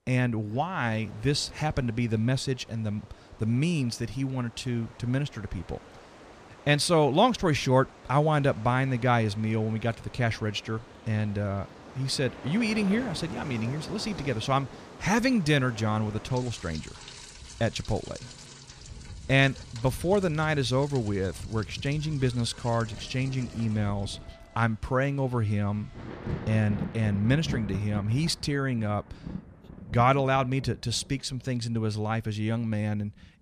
and why this happened to be the message and the, the means that he wanted to, to minister to people. And so, long story short, I wind up buying the guy his meal when we got to the cash register. And uh, he said, Are you eating here? I said, Yeah, I'm eating here. So let's eat together. So I'm having dinner, John, with a total stranger at Chipotle and before the night is over with we're exchanging business cards exchanging emails i'm praying over him and and ministering to him he's tearing up god allowed me to to speak some things into his life as a young man and